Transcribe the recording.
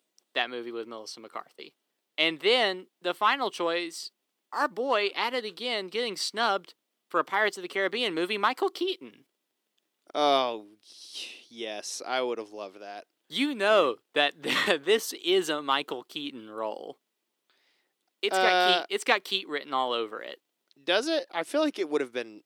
that movie with Melissa McCarthy, and then the final choice, our boy, at it again, getting snubbed for a Pirates of the Caribbean movie, Michael Keaton. Oh, y- yes, I would have loved that. You know yeah. that th- this is a Michael Keaton role. It's uh, got Ke- it's got Keaton written all over it. Does it? I feel like it would have been